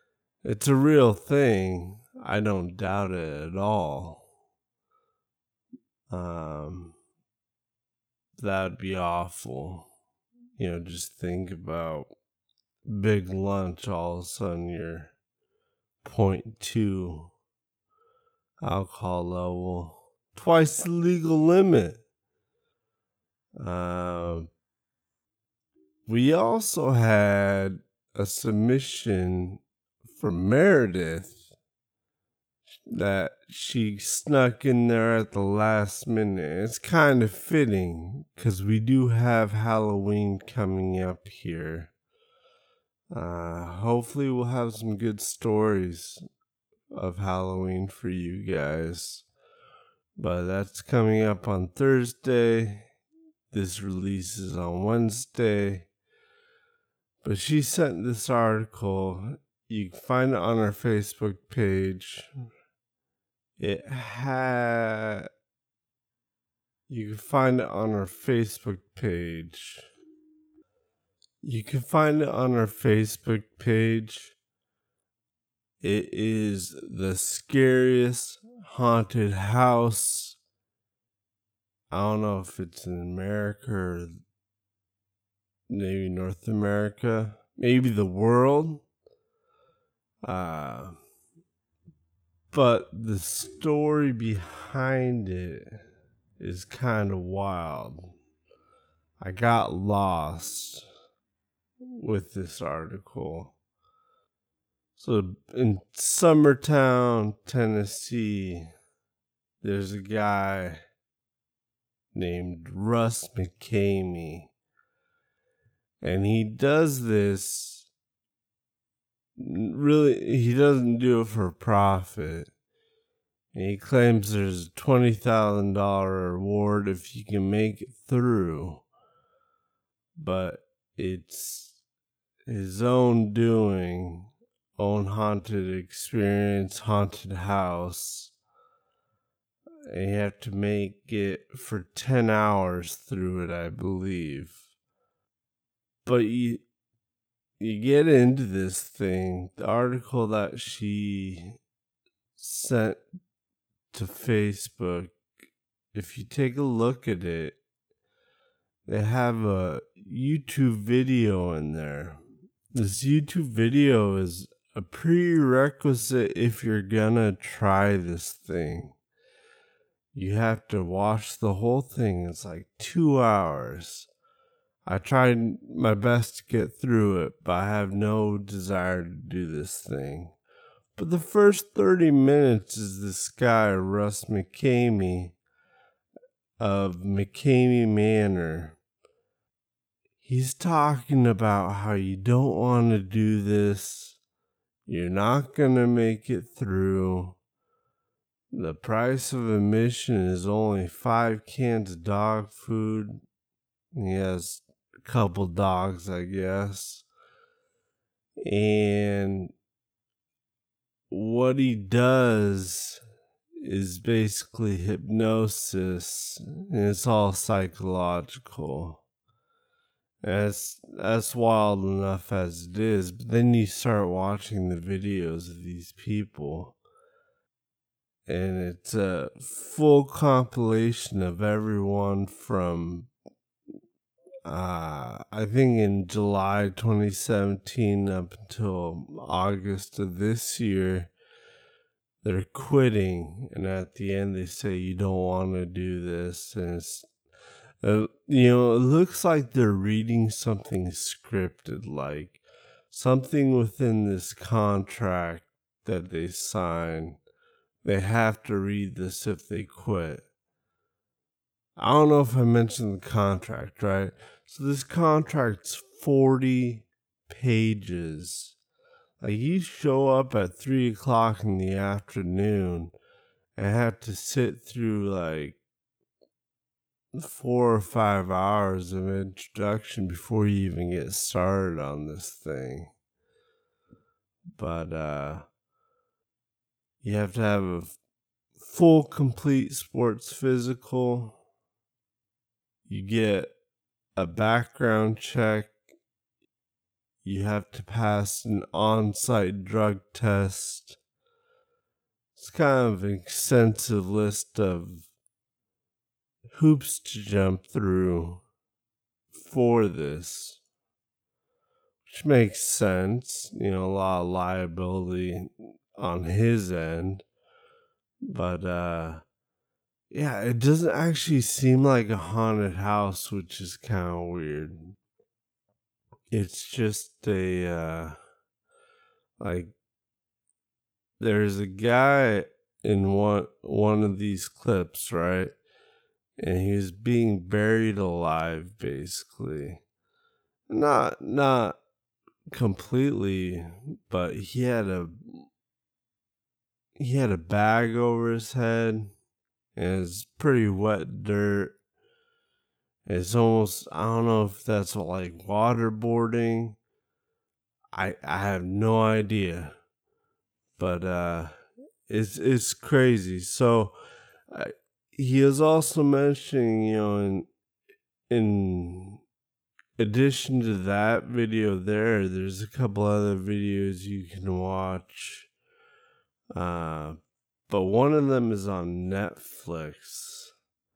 it's a real thing i don't doubt it at all Um, that'd be awful you know just think about big lunch all of a sudden your 0.2 alcohol level twice the legal limit uh, we also had a submission from Meredith that she snuck in there at the last minute. It's kind of fitting because we do have Halloween coming up here. Uh, hopefully, we'll have some good stories of Halloween for you guys. But that's coming up on Thursday. This release is on Wednesday. But she sent this article. You can find it on our Facebook page. It had. You can find it on our Facebook page. You can find it on our Facebook page. It is the scariest haunted house. I don't know if it's in America or maybe North America, maybe the world. Uh, but the story behind it is kind of wild. I got lost with this article. So, in Summertown, Tennessee, there's a guy named Russ McCamey, and he does this really, he doesn't do it for profit. He claims there's a twenty thousand dollar reward if you can make it through, but it's his own doing, own haunted experience, haunted house. And you have to make it for ten hours through it, I believe. But you you get into this thing, the article that she sent to Facebook, if you take a look at it, they have a YouTube video in there. This YouTube video is a prerequisite if you're gonna try this thing. You have to watch the whole thing. It's like two hours. I tried my best to get through it, but I have no desire to do this thing. But the first 30 minutes is this guy, Russ McCamey of McCamey Manor. He's talking about how you don't want to do this. You're not going to make it through. The price of admission is only five cans of dog food. He has a couple dogs, I guess. And what he does is basically hypnosis, and it's all psychological. That's that's wild enough as it is, but then you start watching the videos of these people, and it's a full compilation of everyone from, uh, I think in July 2017 up until August of this year. They're quitting, and at the end they say, "You don't want to do this," and it's, uh, you know it looks like they're reading something scripted, like something within this contract that they sign. They have to read this if they quit. I don't know if I mentioned the contract, right? So this contract's forty pages. Like, you show up at three o'clock in the afternoon and have to sit through like four or five hours of introduction before you even get started on this thing. But uh, you have to have a full, complete sports physical. You get a background check. You have to pass an on site drug test. It's kind of an extensive list of hoops to jump through for this, which makes sense. You know, a lot of liability on his end. But uh, yeah, it doesn't actually seem like a haunted house, which is kind of weird. It's just a uh, like there's a guy in one one of these clips, right? And he was being buried alive, basically. Not not completely, but he had a he had a bag over his head, and it's pretty wet dirt. It's almost I don't know if that's like waterboarding. I I have no idea, but uh, it's it's crazy. So uh, he is also mentioning you know. in in addition to that video, there, there's a couple other videos you can watch, uh, but one of them is on Netflix.